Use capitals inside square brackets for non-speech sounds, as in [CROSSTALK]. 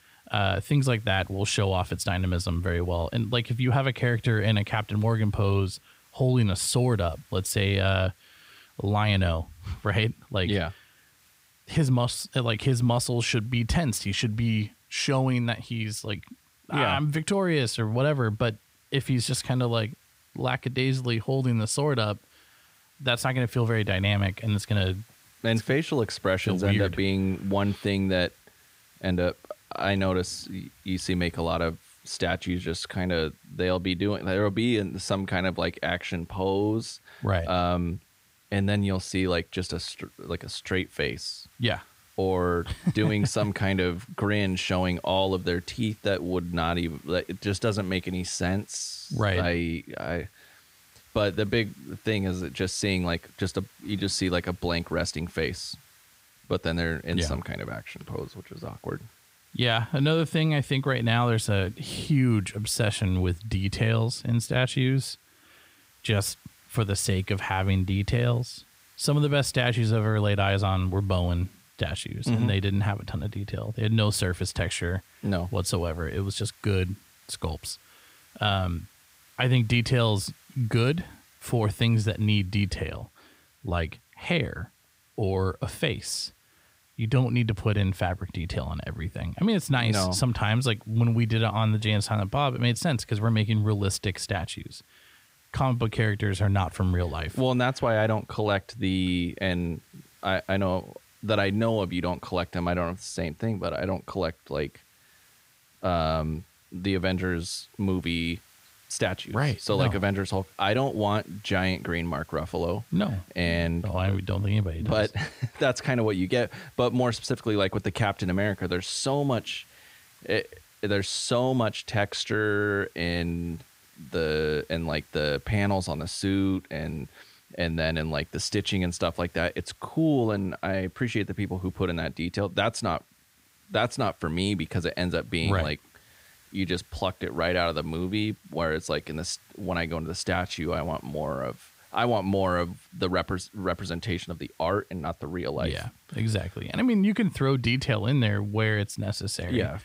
Uh, things like that will show off its dynamism very well. And like, if you have a character in a Captain Morgan pose, holding a sword up, let's say uh liono, right? Like, yeah, his mus- like his muscles should be tense. He should be showing that he's like, yeah. I'm victorious or whatever. But if he's just kind of like lackadaisically holding the sword up, that's not going to feel very dynamic, and it's going to and facial expressions end weird. up being one thing that. And I notice you see make a lot of statues just kind of they'll be doing there will be in some kind of like action pose right um and then you'll see like just a str- like a straight face yeah or doing [LAUGHS] some kind of grin showing all of their teeth that would not even like, it just doesn't make any sense right I I but the big thing is that just seeing like just a you just see like a blank resting face but then they're in yeah. some kind of action pose which is awkward yeah another thing i think right now there's a huge obsession with details in statues just for the sake of having details some of the best statues i've ever laid eyes on were bowen statues mm-hmm. and they didn't have a ton of detail they had no surface texture no. whatsoever it was just good sculpts um, i think details good for things that need detail like hair or a face. You don't need to put in fabric detail on everything. I mean it's nice no. sometimes like when we did it on the James Silent Bob it made sense because we're making realistic statues. Comic book characters are not from real life. Well, and that's why I don't collect the and I, I know that I know of you don't collect them. I don't know the same thing, but I don't collect like um the Avengers movie statues right? So, no. like Avengers Hulk, I don't want giant green Mark Ruffalo. No, and no, I don't think anybody. Does. But [LAUGHS] that's kind of what you get. But more specifically, like with the Captain America, there's so much, it, there's so much texture in the and like the panels on the suit, and and then in like the stitching and stuff like that. It's cool, and I appreciate the people who put in that detail. That's not, that's not for me because it ends up being right. like. You just plucked it right out of the movie, where it's like in this. When I go into the statue, I want more of. I want more of the repre- representation of the art and not the real life. Yeah, exactly. And I mean, you can throw detail in there where it's necessary. Yeah,